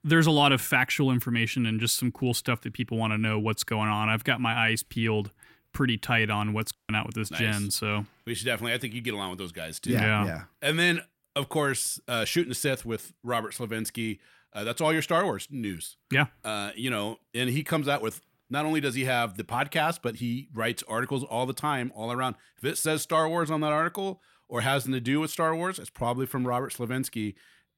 there's a lot of factual information and just some cool stuff that people want to know what's going on. I've got my eyes peeled pretty tight on what's coming out with this nice. gen so we should definitely I think you get along with those guys too yeah yeah and then of course uh shooting the Sith with Robert Slavinsky, Uh, that's all your Star Wars news yeah uh you know and he comes out with not only does he have the podcast but he writes articles all the time all around if it says Star Wars on that article or has anything to do with Star Wars it's probably from Robert Slavinsky.